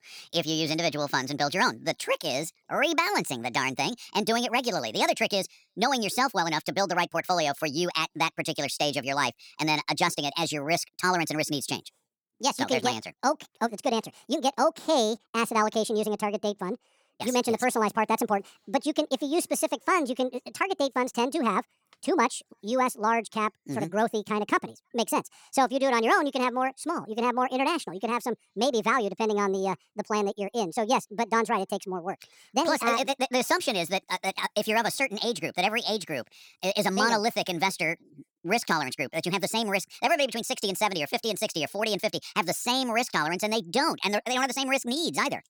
if you use individual funds and build your own. The trick is rebalancing the darn thing and doing it regularly. The other trick is knowing yourself well enough to build the right portfolio for you at that particular stage of your life and then adjusting it as your risk tolerance and risk needs change. Yes, so you can there's get my Okay, oh, that's a good answer. You can get okay asset allocation using a target date fund. Yes, you mentioned yes. the personalized part, that's important, but you can if you use specific funds, you can uh, target date funds tend to have too much US large cap mm-hmm. sort of growthy kind of companies. Makes sense. So if you do it on your own, you can have more small, you can have more international, you can have some maybe value depending on the uh, the plan that you're in. So yes, but Don's right, it takes more work. Then Plus, uh, the, the, the assumption is that, uh, that uh, if you're of a certain age group, that every age group is a monolithic up. investor risk tolerance group, that you have the same risk. Everybody between 60 and 70, or 50 and 60, or 40 and 50 have the same risk tolerance, and they don't. And they don't have the same risk needs either.